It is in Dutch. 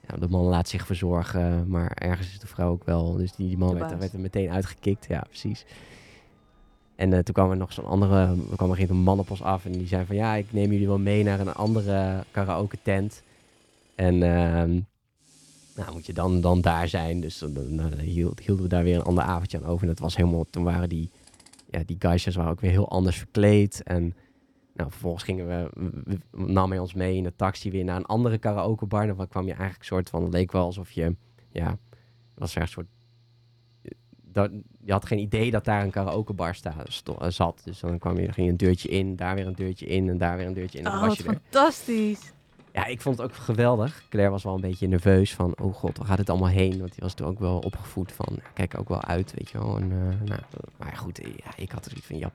ja, de man laat zich verzorgen. Maar ergens is de vrouw ook wel. Dus die, die man werd er, werd er meteen uitgekikt. Ja, precies. En uh, toen kwam er nog zo'n andere. Er kwam er een man op ons af. En die zei: Van ja, ik neem jullie wel mee naar een andere karaoke tent. En uh, nou, moet je dan, dan daar zijn. Dus uh, dan, dan hielden hield we daar weer een ander avondje aan over. En dat was helemaal Toen waren die ja Die geishas waren ook weer heel anders verkleed. En nou, vervolgens we, we, we nam hij ons mee in de taxi weer naar een andere karaoke bar. En dan kwam je eigenlijk soort van. Het leek wel alsof je. Ja, was echt een soort. Dat, je had geen idee dat daar een karaoke bar sta, sto, zat. Dus dan kwam je, ging je een deurtje in, daar weer een deurtje in en daar weer een deurtje in. Oh, dat was wat je fantastisch! Ja, ik vond het ook geweldig. Claire was wel een beetje nerveus van: oh god, waar gaat het allemaal heen? Want die was er ook wel opgevoed van: ja, kijk ook wel uit, weet je wel. En, uh, nou, maar goed, ja, ik had er iets van: